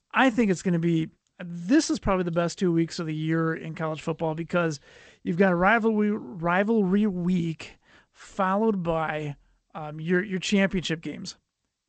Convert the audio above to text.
i think it's going to be this is probably the best two weeks of the year in college football because you've got a rivalry rivalry week followed by um, your your championship games